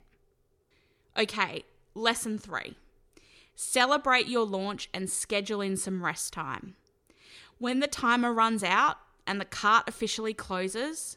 Okay, lesson three celebrate your launch and schedule in some rest time. When the timer runs out and the cart officially closes,